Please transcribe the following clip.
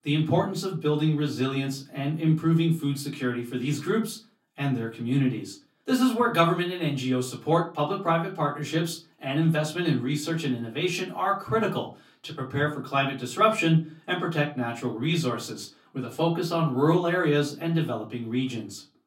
the importance of building resilience and improving food security for these groups and their communities. This is where government and NGO support, public private partnerships, and investment in research and innovation are critical to prepare for climate disruption and protect natural resources, with a focus on rural areas and developing regions.